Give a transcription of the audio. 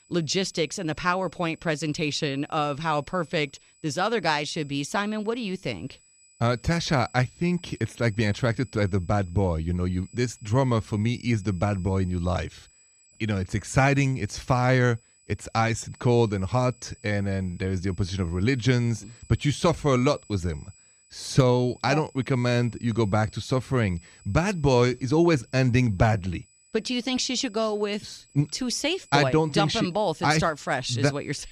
logistics and the PowerPoint presentation of how perfect this other guy should be." Simon, what do you think? Uh, Tasha, I think it's like being attracted to like, the bad boy. You know, you this drama for me is the bad boy in your life. You know, it's exciting, it's fire, it's ice and cold and hot, and then there's the opposition of religions, but you suffer a lot with him. So I don't recommend you go back to suffering. Bad boy is always ending badly. But do you think she should go with two safe boy? I don't think Dump she, them both and I, start fresh that, is what you're